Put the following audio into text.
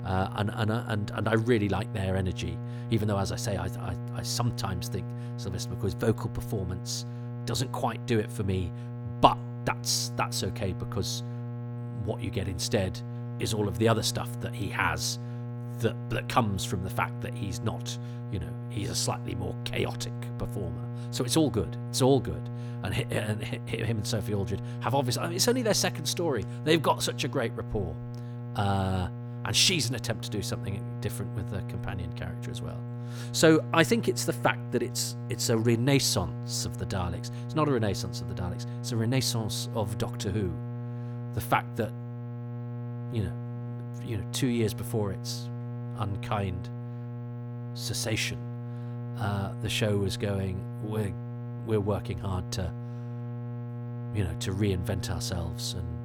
uh, and, and and and I really like their energy. Even though, as I say, I, I, I sometimes think Sylvester McCoy's vocal performance doesn't quite do it for me. But that's that's okay because what you get instead is all of the other stuff that he has. That, that comes from the fact that he's not, you know, he's a slightly more chaotic performer. So it's all good. It's all good. And, hi, and hi, him and Sophie Aldred have obviously. I mean, it's only their second story. They've got such a great rapport. Uh, and she's an attempt to do something different with the companion character as well. So I think it's the fact that it's it's a renaissance of the Daleks. It's not a renaissance of the Daleks. It's a renaissance of Doctor Who. The fact that, you know, you know, two years before it's unkind cessation. Uh, the show was going, we're we're working hard to you know, to reinvent ourselves and